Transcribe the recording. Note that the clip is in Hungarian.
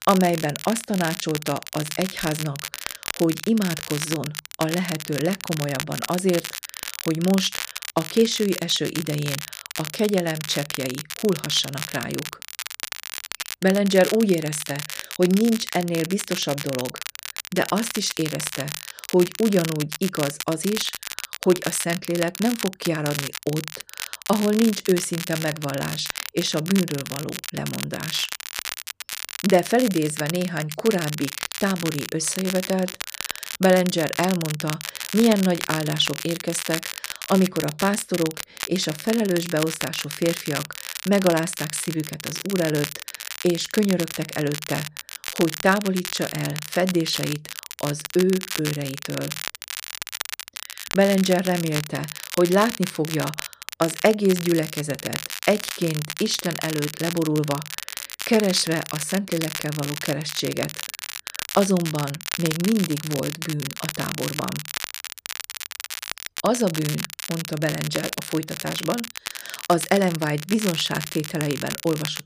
amelyben azt tanácsolta az egyháznak, hogy imádkozzon a lehető legkomolyabban azért, hogy most, a késői eső idején a kegyelem csepjei hullhassanak rájuk. Belenger úgy érezte, hogy nincs ennél biztosabb dolog, de azt is érezte, hogy ugyanúgy igaz az is, hogy a Szentlélek nem fog kiáradni ott, ahol nincs őszinte megvallás és a bűnről való lemondás de felidézve néhány korábbi tábori összejövetelt, Belenger elmondta, milyen nagy áldások érkeztek, amikor a pásztorok és a felelős beosztású férfiak megalázták szívüket az úr előtt, és könyörögtek előtte, hogy távolítsa el fedéseit az ő őreitől. Belenger remélte, hogy látni fogja az egész gyülekezetet egyként Isten előtt leborulva, Keresve a szentlélekkel való kerestséget, azonban még mindig volt bűn a táborban. Az a bűn, mondta Belengel a folytatásban, az Ellen White bizonság tételeiben